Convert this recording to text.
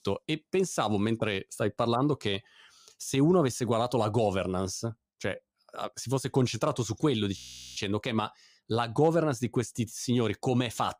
E pensavo, mentre stai parlando, che se uno avesse guardato la governance, cioè si fosse concentrato su quello dicendo, ok, ma la governance di questi signori com'è